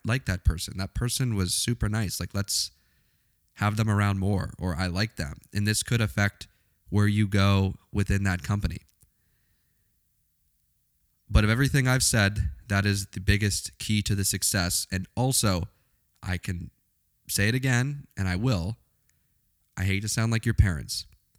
like that person. That person was super nice. Like, let's have them around more. Or, I like them. And this could affect where you go within that company. But of everything I've said, that is the biggest key to the success. And also, I can say it again, and I will. I hate to sound like your parents.